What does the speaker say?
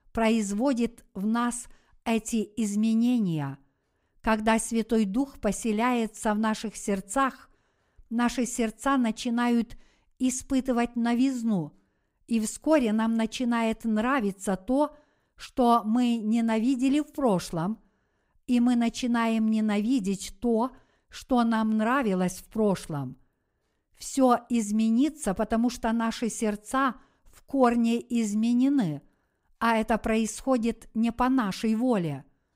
производит в нас эти изменения. Когда Святой Дух поселяется в наших сердцах, наши сердца начинают испытывать новизну, и вскоре нам начинает нравиться то, что мы ненавидели в прошлом, и мы начинаем ненавидеть то, что нам нравилось в прошлом. Все изменится, потому что наши сердца в корне изменены, а это происходит не по нашей воле.